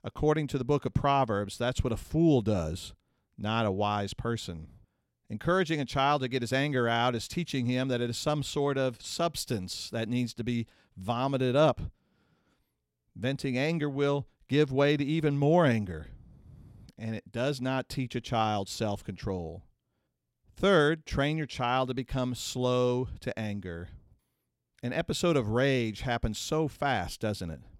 According to the book of Proverbs, that's what a fool does, not a wise person. Encouraging a child to get his anger out is teaching him that it is some sort of substance that needs to be vomited up. Venting anger will give way to even more anger, and it does not teach a child self-control. Third, train your child to become slow to anger. An episode of rage happens so fast, doesn't it?